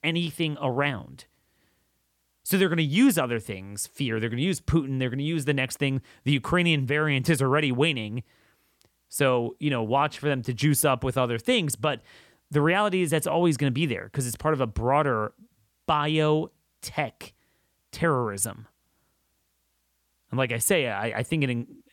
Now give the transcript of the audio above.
anything around so they're going to use other things fear they're going to use putin they're going to use the next thing the ukrainian variant is already waning so you know watch for them to juice up with other things but the reality is that's always going to be there because it's part of a broader biotech terrorism and like i say i, I think it en-